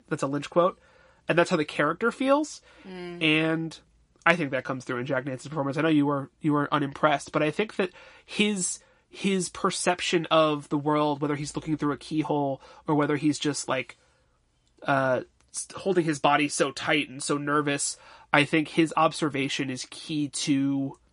That's a Lynch quote. And that's how the character feels. Mm. And I think that comes through in Jack Nance's performance. I know you were you were unimpressed, but I think that his his perception of the world whether he's looking through a keyhole or whether he's just like uh holding his body so tight and so nervous i think his observation is key to